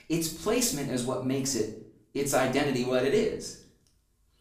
its placement is what makes it, its identity, what it is